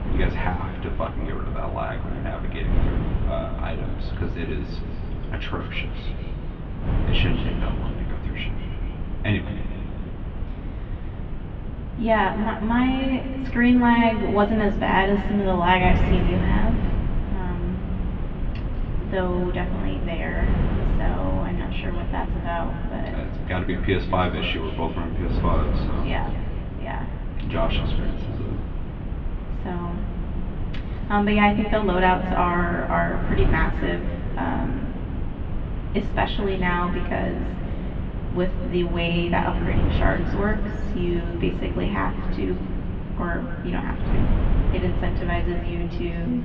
You guys have to fucking get rid of that lag when you're navigating through uh items because it is atrocious. It shouldn't take that long to go through shit. Anyway. Yeah, my my screen lag wasn't as bad as some of the lag I've seen you have. Um, though definitely there. So I'm not sure what that's about. But uh, it's gotta be a PS5 issue. We're both running PS5, so Yeah. Yeah. Josh experiences it. So, um, but yeah, I think the loadouts are are pretty massive, um, especially now because with the way that upgrading shards works, you basically have to, or you don't have to. It incentivizes you to